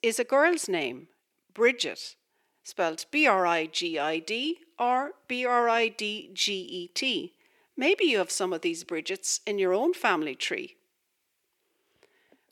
is a girl's name, Bridget, spelled B R I G I D or B R I D G E T. Maybe you have some of these Bridgets in your own family tree.